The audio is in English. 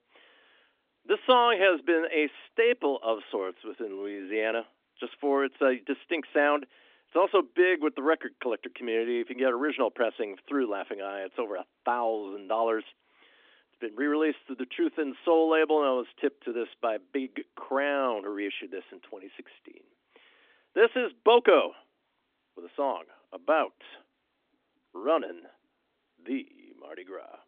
This song has been a staple of sorts within Louisiana just for its a distinct sound. It's also big with the record collector community. If you can get original pressing through Laughing Eye, it's over a $1,000. Been re-released through the Truth and Soul label, and I was tipped to this by Big Crown, who reissued this in 2016. This is Boko with a song about running the Mardi